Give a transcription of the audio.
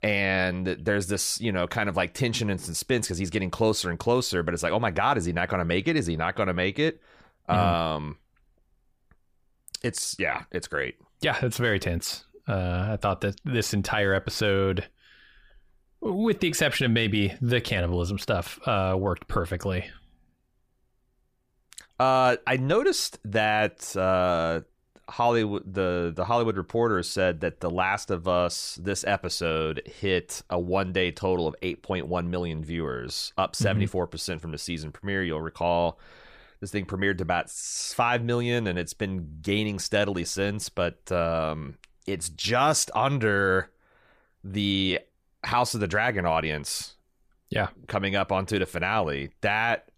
And there's this you know kind of like tension and suspense because he's getting closer and closer. But it's like oh my god, is he not going to make it? Is he not going to make it? Mm-hmm. Um, it's yeah, it's great. Yeah, it's very tense. Uh, I thought that this entire episode, with the exception of maybe the cannibalism stuff, uh, worked perfectly. Uh, I noticed that uh, Hollywood, the, the Hollywood Reporter said that the Last of Us this episode hit a one day total of eight point one million viewers, up seventy four percent from the season premiere. You'll recall this thing premiered to about five million, and it's been gaining steadily since. But um, it's just under the House of the Dragon audience, yeah, coming up onto the finale. That